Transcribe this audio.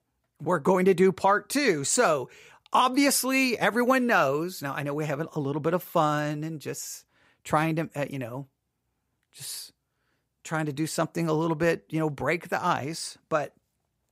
We're going to do part 2. So, obviously, everyone knows, now I know we have a little bit of fun and just trying to, you know, just trying to do something a little bit, you know, break the ice, but